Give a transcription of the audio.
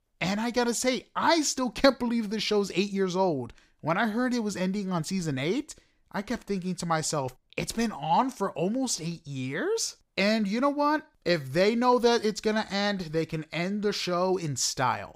and i gotta say i still can't believe this show's eight years old when I heard it was ending on season eight, I kept thinking to myself, it's been on for almost eight years? And you know what? If they know that it's gonna end, they can end the show in